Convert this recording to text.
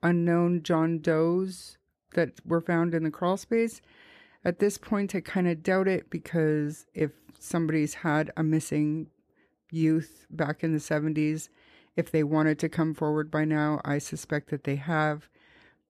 unknown John Doe's that were found in the crawlspace. At this point, I kind of doubt it because if somebody's had a missing youth back in the 70s, if they wanted to come forward by now, I suspect that they have.